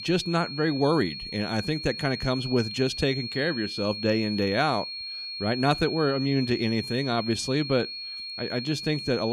just not very worried and i think that kind of comes with just taking care of yourself day in day out right not that we're immune to anything obviously but i, I just think that a